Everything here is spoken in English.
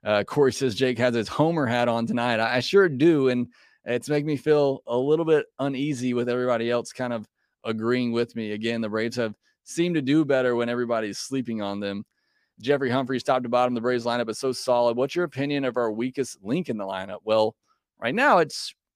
Uh, Corey says Jake has his Homer hat on tonight. I sure do, and it's making me feel a little bit uneasy with everybody else kind of agreeing with me. Again, the Braves have seemed to do better when everybody's sleeping on them. Jeffrey Humphreys, top to bottom, the Braves lineup is so solid. What's your opinion of our weakest link in the lineup? Well, right now it's